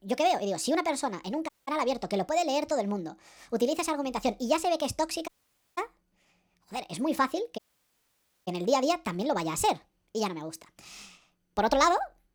yo que veo, y digo, si una persona en un canal abierto, que lo puede leer todo el mundo, utiliza esa argumentación y ya se ve que es tóxica, Joder, es muy fácil que en el día a día también lo vaya a ser y ya no me gusta. Por otro lado